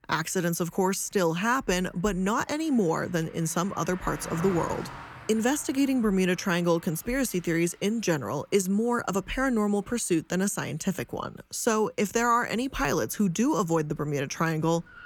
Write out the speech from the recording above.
Accidents, of course, still happen, but not any more than in some other parts of the world. Investigating Bermuda Triangle conspiracy theories in general is more of a paranormal pursuit than a scientific one. So, if there are any pilots who do avoid the Bermuda Triangle,